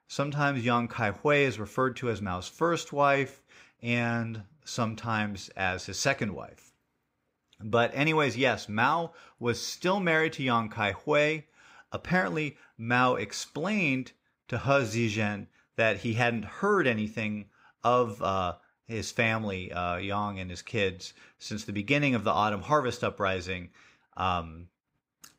Sometimes Yang Kaihui is referred to as Mao's first wife, and sometimes as his second wife. But anyways, yes, Mao was still married to Yang Kaihui. Apparently, Mao explained to Hu Zijian that he hadn't heard anything of uh, his family, uh, Yang and his kids, since the beginning of the Autumn Harvest Uprising. Um,